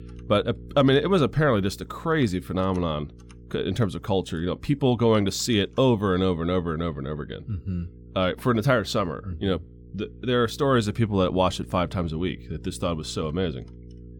but uh, I mean it was apparently just a crazy phenomenon. In terms of culture, you know, people going to see it over and over and over and over and over again mm-hmm. uh, for an entire summer. You know, th- there are stories of people that watch it five times a week. That this thought was so amazing,